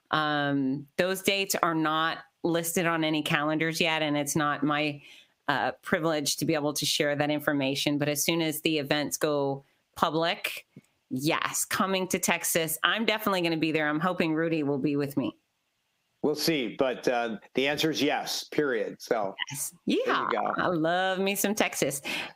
um those dates are not listed on any calendars yet, and it's not my uh privilege to be able to share that information. But as soon as the events go public, yes, coming to Texas. I'm definitely going to be there. I'm hoping Rudy will be with me. We'll see. But uh the answer is yes, period. So yeah. I love me some Texas.